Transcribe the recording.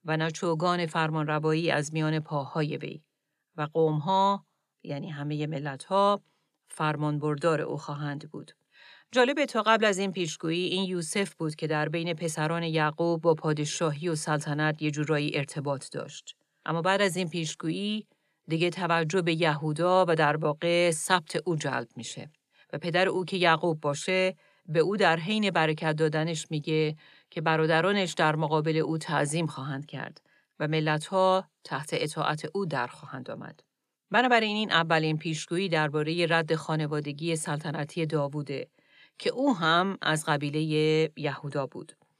و نه چوگان فرمان از میان پاهای وی و قوم ها یعنی همه ملت ها فرمان بردار او خواهند بود جالب تا قبل از این پیشگویی این یوسف بود که در بین پسران یعقوب با پادشاهی و سلطنت یه جورایی ارتباط داشت اما بعد از این پیشگویی دیگه توجه به یهودا و در واقع ثبت او جلب میشه و پدر او که یعقوب باشه به او در حین برکت دادنش میگه که برادرانش در مقابل او تعظیم خواهند کرد و ملت ها تحت اطاعت او در خواهند آمد. بنابراین این اولین پیشگویی درباره رد خانوادگی سلطنتی داووده که او هم از قبیله یهودا بود.